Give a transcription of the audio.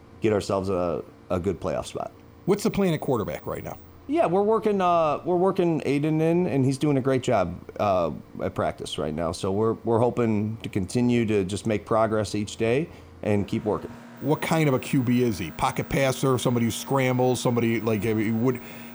get ourselves a, a good playoff spot. What's the plan at quarterback right now? Yeah, we're working. Uh, we're working Aiden in, and he's doing a great job uh, at practice right now. So, we're, we're hoping to continue to just make progress each day and keep working what kind of a qb is he pocket passer somebody who scrambles somebody like I mean, would.